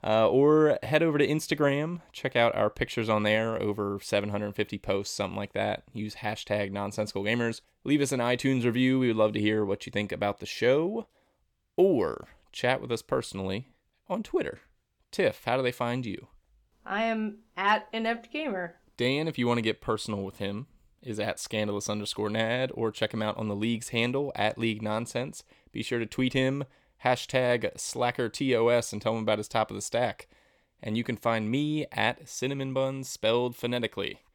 Uh, or head over to Instagram, check out our pictures on there. Over 750 posts, something like that. Use hashtag NonsensicalGamers. Leave us an iTunes review. We would love to hear what you think about the show. Or chat with us personally on Twitter. Tiff, how do they find you? I am at Inept Gamer. Dan, if you want to get personal with him, is at Scandalous underscore Nad. Or check him out on the League's handle at League Nonsense. Be sure to tweet him. Hashtag slacker TOS and tell him about his top of the stack. And you can find me at Cinnamon Buns spelled phonetically.